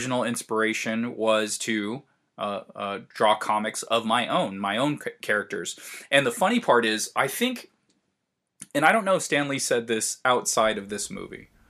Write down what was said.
inspiration was to uh, uh, draw comics of my own my own ca- characters and the funny part is i think and i don't know if stanley said this outside of this movie